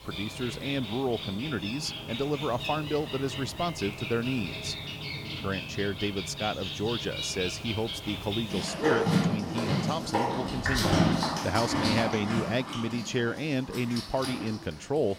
producers and rural communities and deliver a farm bill that is responsive to their needs. Current Chair David Scott of Georgia says he hopes the collegial spirit between he and Thompson will continue. The House may have a new Ag Committee chair and a new party in control,